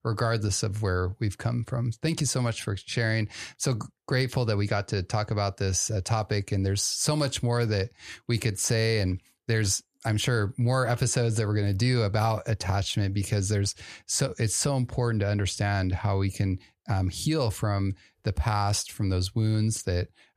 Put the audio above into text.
regardless of where we've come from. Thank you so much for sharing. So grateful that we got to talk about this uh, topic. And there's so much more that we could say. And there's I'm sure more episodes that we're going to do about attachment because there's so it's so important to understand how we can um, heal from the past, from those wounds that